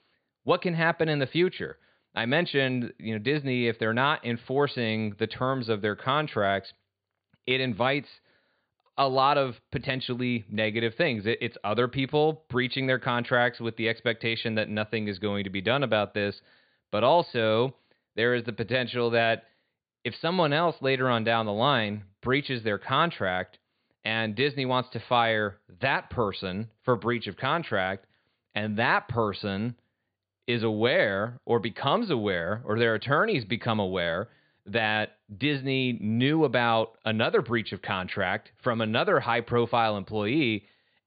what can happen in the future? I mentioned, you know, Disney, if they're not enforcing the terms of their contracts, it invites a lot of potentially negative things. It's other people breaching their contracts with the expectation that nothing is going to be done about this. But also, there is the potential that if someone else later on down the line breaches their contract, and Disney wants to fire that person for breach of contract and that person is aware or becomes aware or their attorney's become aware that Disney knew about another breach of contract from another high profile employee